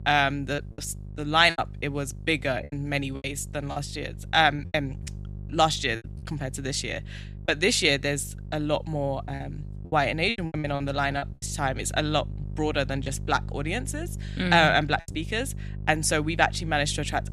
um the, the the lineup it was bigger in many ways than last year's um and last year compared to this year but this year there's a lot more um white and asian women on the lineup this time it's a lot broader than just black audiences mm-hmm. uh, and black speakers and so we've actually managed to attract